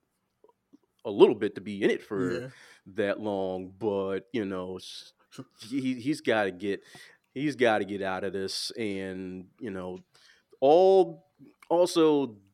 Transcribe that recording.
a little bit to be in it for yeah. that long. But you know, he he's got to get he's got to get out of this. And you know, all also